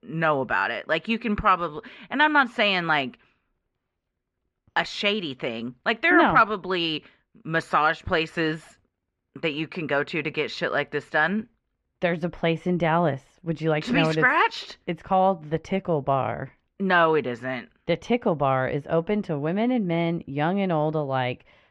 know about it. Like you can probably, and I'm not saying like a shady thing. Like there no. are probably massage places that you can go to to get shit like this done. There's a place in Dallas. Would you like to, to be know? scratched? It's, it's called the Tickle Bar. No, it isn't. The Tickle Bar is open to women and men, young and old alike.